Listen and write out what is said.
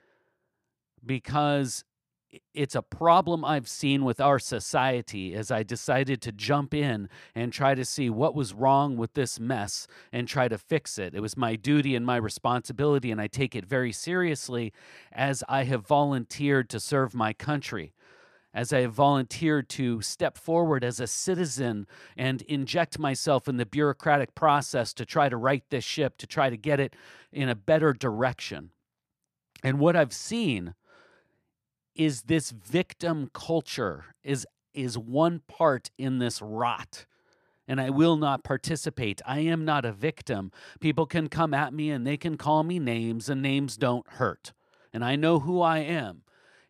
because it's a problem I've seen with our society as I decided to jump in and try to see what was wrong with this mess and try to fix it. It was my duty and my responsibility, and I take it very seriously as I have volunteered to serve my country. As I have volunteered to step forward as a citizen and inject myself in the bureaucratic process to try to right this ship, to try to get it in a better direction. And what I've seen is this victim culture is, is one part in this rot. And I will not participate. I am not a victim. People can come at me and they can call me names, and names don't hurt. And I know who I am.